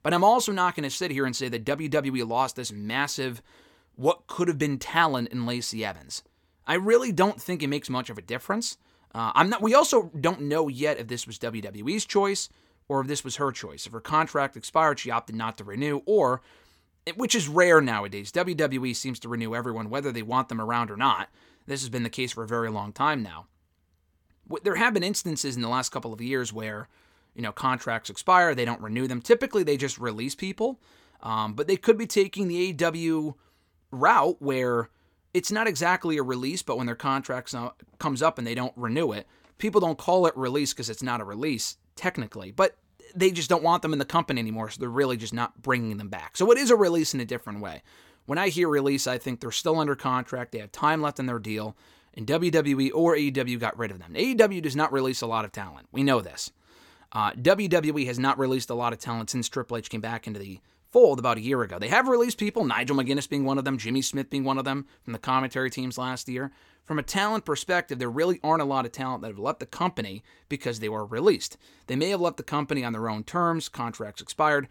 But I'm also not going to sit here and say that WWE lost this massive, what could have been talent in Lacey Evans. I really don't think it makes much of a difference. Uh, I'm not, we also don't know yet if this was WWE's choice or if this was her choice. If her contract expired, she opted not to renew. Or, which is rare nowadays, WWE seems to renew everyone whether they want them around or not. This has been the case for a very long time now. There have been instances in the last couple of years where, you know, contracts expire; they don't renew them. Typically, they just release people. Um, but they could be taking the AEW route where. It's not exactly a release, but when their contract uh, comes up and they don't renew it, people don't call it release because it's not a release, technically, but they just don't want them in the company anymore. So they're really just not bringing them back. So it is a release in a different way. When I hear release, I think they're still under contract. They have time left in their deal, and WWE or AEW got rid of them. AEW does not release a lot of talent. We know this. Uh, WWE has not released a lot of talent since Triple H came back into the. Fold about a year ago. They have released people, Nigel McGuinness being one of them, Jimmy Smith being one of them from the commentary teams last year. From a talent perspective, there really aren't a lot of talent that have left the company because they were released. They may have left the company on their own terms, contracts expired.